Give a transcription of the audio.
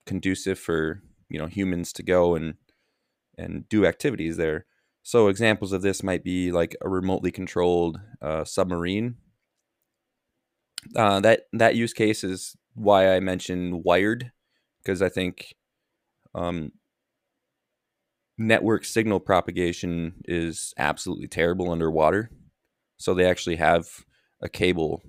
conducive for you know humans to go and and do activities there so examples of this might be like a remotely controlled uh, submarine uh, that that use case is why i mentioned wired because i think um network signal propagation is absolutely terrible underwater so they actually have a cable